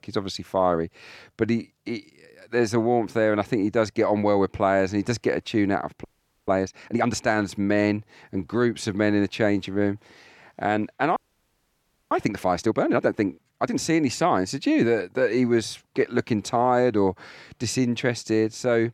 He's obviously fiery, but he, he there's a warmth there, and I think he does get on well with players, and he does get a tune out of players, and he understands men and groups of men in the changing room, and and I think the fire's still burning. I don't think I didn't see any signs, did you, that, that he was get looking tired or disinterested? So